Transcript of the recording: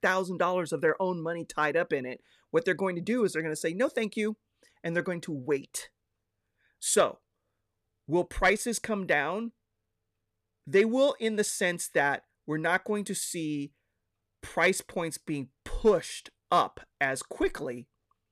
$600,000 of their own money tied up in it. What they're going to do is they're going to say no, thank you, and they're going to wait. So, will prices come down? They will, in the sense that we're not going to see price points being pushed up as quickly,